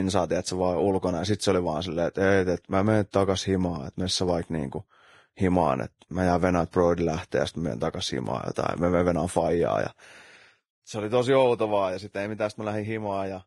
että se vaan ulkona ja sitten se oli vaan silleen, että ei, et, mä menen takas himaan, että mä sä vaikka niin himaan, että mä jään venaan, että Brody lähtee ja sitten mä, mä menen takas himaan tai me menemme venaan faijaa. Ja se oli tosi outovaa ja sitten ei mitään, että mä lähdin himaan ja